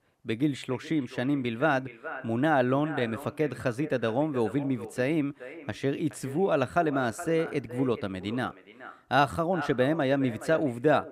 בגיל 30 שנים בלבד, מונה אלון למפקד חזית הדרום והוביל מבצעים, אשר עיצבו הלכה למעשה את גבולות המדינה. האחרון שבהם היה מבצע עובדה,